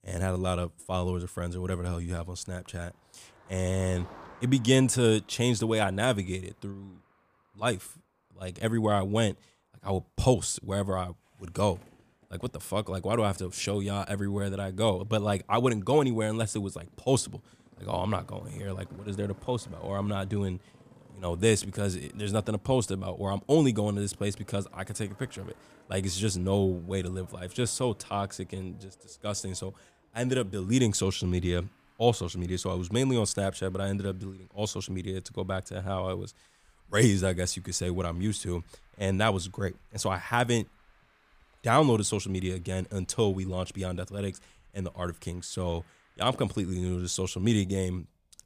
and had a lot of followers or friends or whatever the hell you have on snapchat and it began to change the way i navigated through life like everywhere i went I would post wherever I would go. Like, what the fuck? Like, why do I have to show y'all everywhere that I go? But, like, I wouldn't go anywhere unless it was, like, postable. Like, oh, I'm not going here. Like, what is there to post about? Or I'm not doing, you know, this because it, there's nothing to post about. Or I'm only going to this place because I could take a picture of it. Like, it's just no way to live life. Just so toxic and just disgusting. So I ended up deleting social media, all social media. So I was mainly on Snapchat, but I ended up deleting all social media to go back to how I was. Raised, I guess you could say, what I'm used to. And that was great. And so I haven't downloaded social media again until we launched Beyond Athletics and The Art of Kings. So yeah, I'm completely new to the social media game.